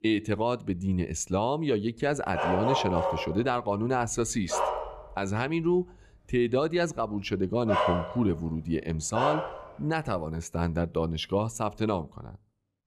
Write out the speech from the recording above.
اعتقاد به دین اسلام یا یکی از ادیان شناخته شده در قانون اساسی است. از همین رو تعدادی از قبول شدگان کنکور ورودی امسال نتوانستند در دانشگاه ثبت نام کنند